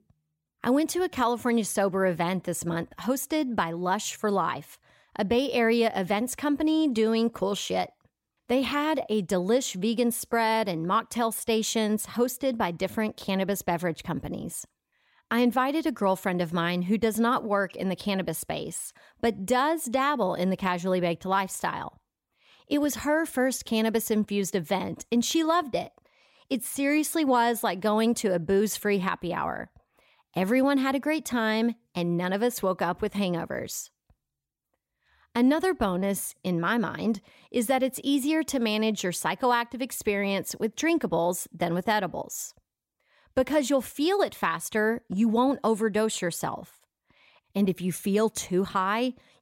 I went to a California Sober event this month hosted by Lush for Life, a Bay Area events company doing cool shit. They had a delish vegan spread and mocktail stations hosted by different cannabis beverage companies. I invited a girlfriend of mine who does not work in the cannabis space, but does dabble in the casually baked lifestyle. It was her first cannabis infused event, and she loved it. It seriously was like going to a booze free happy hour. Everyone had a great time, and none of us woke up with hangovers. Another bonus, in my mind, is that it's easier to manage your psychoactive experience with drinkables than with edibles. Because you'll feel it faster, you won't overdose yourself. And if you feel too high,